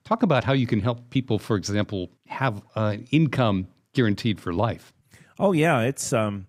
talk about how you can help people for example have an uh, income guaranteed for life. Oh, yeah, it's, um,